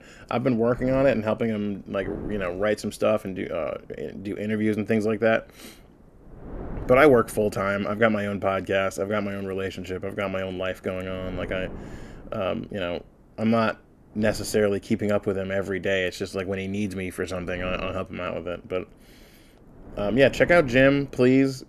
I've been working on it and helping him like you know write some stuff and do uh, do interviews and things like that but I work full-time I've got my own podcast I've got my own relationship I've got my own life going on like I um, you know I'm not necessarily keeping up with him every day. it's just like when he needs me for something I'll, I'll help him out with it but um, yeah check out Jim please